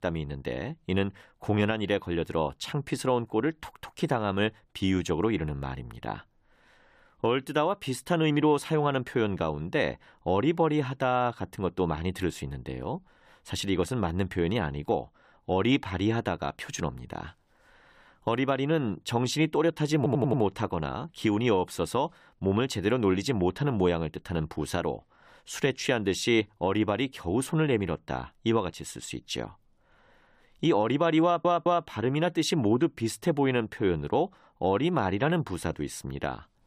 있는데, 이는 공연한 일에 걸려들어 창피스러운 꼴을 톡톡히 당함을 비유적으로 이루는 말입니다. 얼 뜨다와 비슷한 의미로 사용하는 표현 가운데, 어리버리하다 같은 것도 많이 들을 수 있는데요. 사실 이것은 맞는 표현이 아니고, 어리바리하다가 표준어입니다. 어리바리는 정신이 또렷하지 못하거나 기운이 없어서 몸을 제대로 놀리지 못하는 모양을 뜻하는 부사로 술에 취한 듯이 어리바리 겨우 손을 내밀었다 이와 같이 쓸수 있죠. 이 어리바리와 발음이나 뜻이 모두 비슷해 보이는 표현으로 어리마리라는 부사도 있습니다.